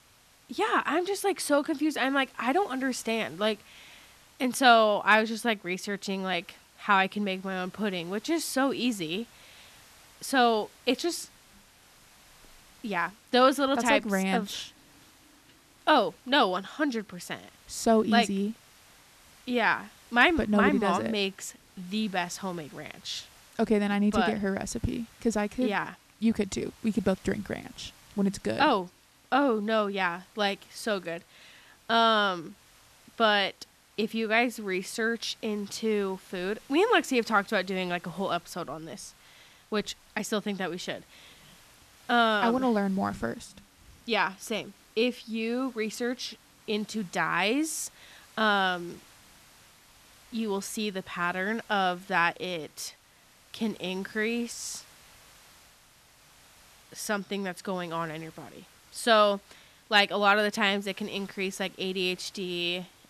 Yeah, I'm just like so confused. I'm like, I don't understand. Like, and so I was just like researching like how I can make my own pudding, which is so easy. So it's just, yeah, those little That's types. Like ranch. Of, oh no! One hundred percent. So easy. Like, yeah, my but nobody my does mom it. makes. The best homemade ranch. Okay, then I need but, to get her recipe because I could, yeah, you could too. We could both drink ranch when it's good. Oh, oh no, yeah, like so good. Um, but if you guys research into food, me and Lexi have talked about doing like a whole episode on this, which I still think that we should. Um, I want to learn more first. Yeah, same. If you research into dyes, um, you will see the pattern of that it can increase something that's going on in your body so like a lot of the times it can increase like adhd